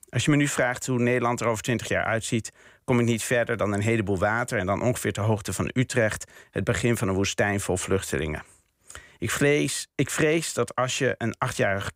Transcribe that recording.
Als je me nu vraagt hoe Nederland er over twintig jaar uitziet... kom ik niet verder dan een heleboel water... en dan ongeveer ter hoogte van Utrecht... het begin van een woestijn vol vluchtelingen. Ik vrees, ik vrees dat als je een achtjarig